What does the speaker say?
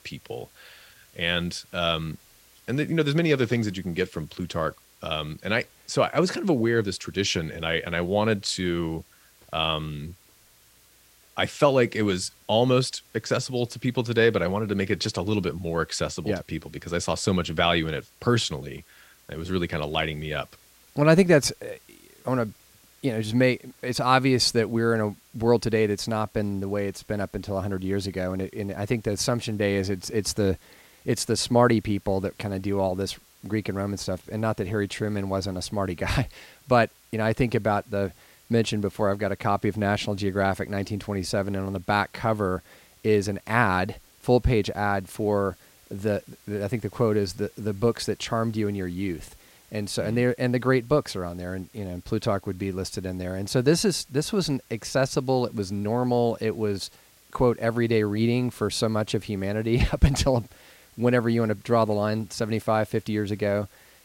people. And um and the, you know, there's many other things that you can get from Plutarch, Um, and I. So I was kind of aware of this tradition, and I and I wanted to. um I felt like it was almost accessible to people today, but I wanted to make it just a little bit more accessible yeah. to people because I saw so much value in it personally. It was really kind of lighting me up. Well, I think that's. I want to, you know, just make it's obvious that we're in a world today that's not been the way it's been up until hundred years ago, and it, and I think the assumption day is it's it's the it's the smarty people that kind of do all this greek and roman stuff and not that harry Truman wasn't a smarty guy but you know i think about the mentioned before i've got a copy of national geographic 1927 and on the back cover is an ad full page ad for the, the i think the quote is the the books that charmed you in your youth and so and there and the great books are on there and you know and plutarch would be listed in there and so this is this wasn't accessible it was normal it was quote everyday reading for so much of humanity up until whenever you want to draw the line 75 50 years ago